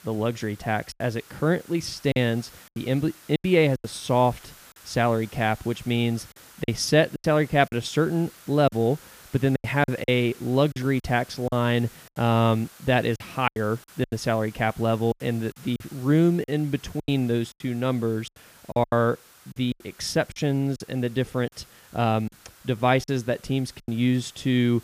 the luxury tax. As it currently stands, the NBA has a soft salary cap, which means they set the salary cap at a certain level, but then they have a luxury tax line um, that is higher than the salary cap level, and the, the room in between those two numbers are. The exceptions and the different um, devices that teams can use to